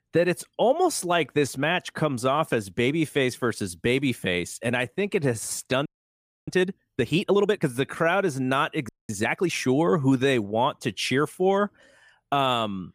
that it's almost like this match comes off as baby face versus baby face. And I think it has stunted the heat a little bit because the crowd is not exactly sure who they want to cheer for. Um,